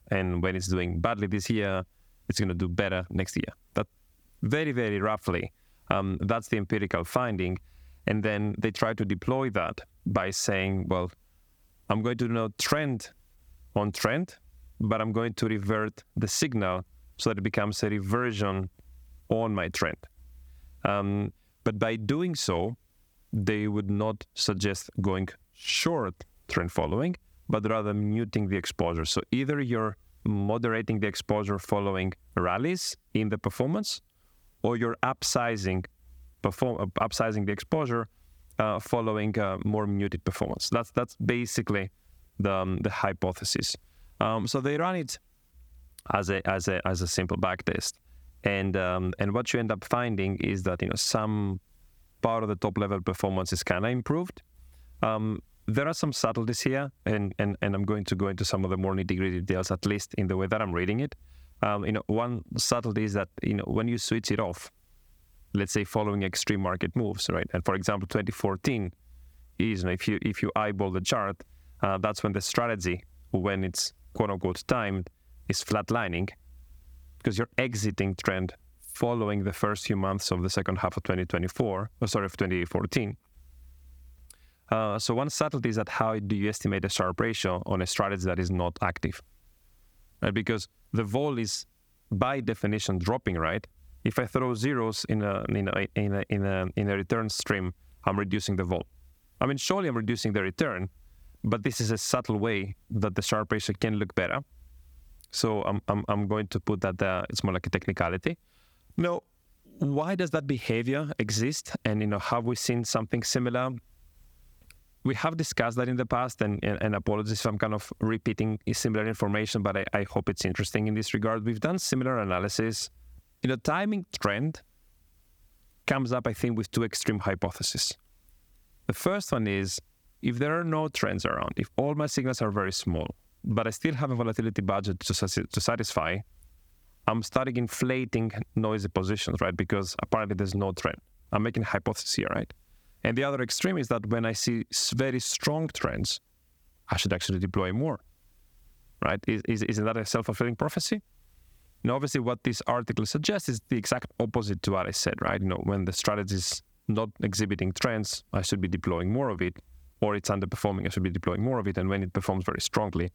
and when it's doing badly this year it's going to do better next year that very very roughly um, that's the empirical finding and then they try to deploy that by saying, well I'm going to do know trend on trend, but I'm going to revert the signal so that it becomes a reversion on my trend. Um, but by doing so they would not suggest going short trend following but rather muting the exposure. So either you're moderating the exposure following rallies in the performance or you're upsizing, perform upsizing the exposure uh, following a more muted performance. that's that's basically the, um, the hypothesis. Um, so they run it as a, as a, as a simple backtest. test and um, and what you end up finding is that you know some part of the top level performance is kind of improved. Um, there are some subtleties here and, and and I'm going to go into some of the more nitty gritty details at least in the way that I'm reading it. Um, you know one subtlety is that you know when you switch it off, Let's say following extreme market moves, right? And for example, 2014 is, you know, if you if you eyeball the chart, uh, that's when the strategy, when it's quote unquote timed, is flatlining because you're exiting trend following the first few months of the second half of 2024, or sorry, of 2014. Uh, so one subtlety is that how do you estimate a sharp ratio on a strategy that is not active? Uh, because the vol is by definition dropping, right? If I throw zeros in a, in, a, in, a, in, a, in a return stream, I'm reducing the vault. I mean, surely I'm reducing the return, but this is a subtle way that the sharp ratio can look better. So I'm, I'm, I'm going to put that uh, it's more like a technicality. Now, why does that behavior exist? And you know, have we seen something similar? We have discussed that in the past, and, and, and apologies if I'm kind of repeating similar information, but I, I hope it's interesting in this regard. We've done similar analysis in you know, a timing trend comes up i think with two extreme hypotheses the first one is if there are no trends around if all my signals are very small but i still have a volatility budget to, to satisfy i'm starting inflating noisy positions right because apparently there's no trend i'm making a hypothesis here right and the other extreme is that when i see very strong trends i should actually deploy more right is, is, isn't that a self-fulfilling prophecy now obviously what this article suggests is the exact opposite to what I said, right you know when the strategy is not exhibiting trends, I should be deploying more of it or it's underperforming I should be deploying more of it and when it performs very strongly,